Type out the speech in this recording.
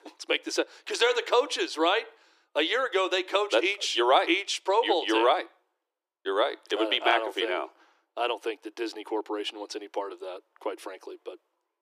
let's make this because they're the coaches, right?" a year ago they coached That's, each you're right. each pro you're, bowl you're team. right you're right it I, would be mcafee I think, now i don't think the disney corporation wants any part of that quite frankly but